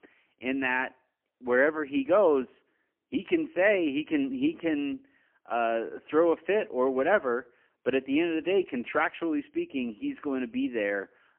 In that, wherever he goes, he can say he can he can uh, throw a fit or whatever. But at the end of the day, contractually speaking, he's going to be there.